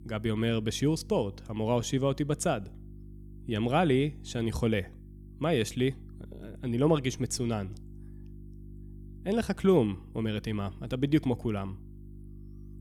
גבי אומר, בשיעור ספורט, המורה הושיבה אותי בצד. היא אמרה לי שאני חולה. מה יש לי? אני לא מרגיש מצונן. אין לך כלום, אומרת אמא, אתה בדיוק כמו כולם.